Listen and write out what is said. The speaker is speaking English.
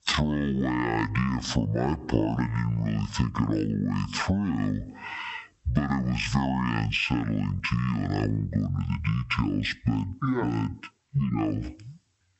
throwaway idea for my part i didn't really think it all the way through but it was very unsettling to you and i won't go into the details but yeah. but you know